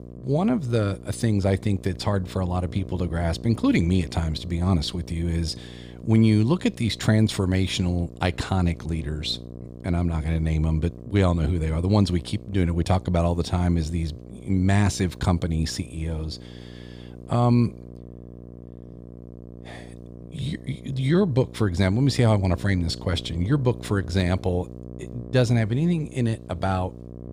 one of the things i think that's hard for a lot of people to grasp including me at times to be honest with you is when you look at these transformational iconic leaders and i'm not going to name them but we all know who they are the ones we keep doing it we talk about all the time is these massive company ceos um your, your book for example let me see how i want to frame this question your book for example it doesn't have anything in it about